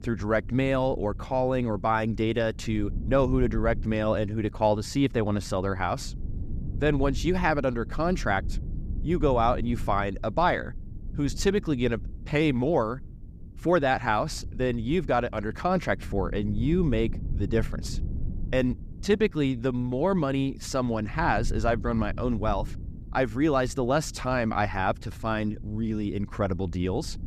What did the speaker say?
through direct mail or calling or buying data to know who to direct mail and who to call to see if they want to sell their house. Then, once you have it under contract, you go out and you find a buyer who's typically going to pay more for that house than you've got it under contract for, and you make the difference. And typically, the more money someone has, as I've grown my own wealth, I've realized the less time I have to find really incredible deals.